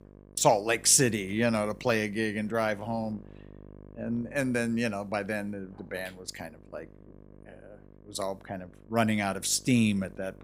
salt lake city you know to play a gig and drive home and and then you know by then the, the band was kind of like uh, it was all kind of running out of steam at that